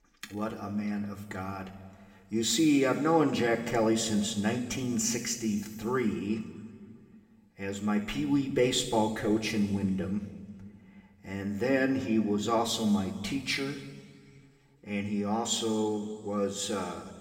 what a man of god you see, I've known Jack Kelly since 1963 as my peewee baseball coach in Wyndham. And then he was also my teacher. And he also was uh,